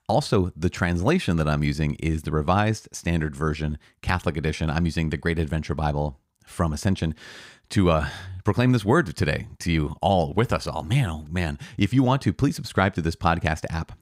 also the translation that i'm using is the revised standard version catholic edition i'm using the great adventure bible from Ascension to uh, proclaim this word today to you all with us all. Man, oh man. If you want to, please subscribe to this podcast app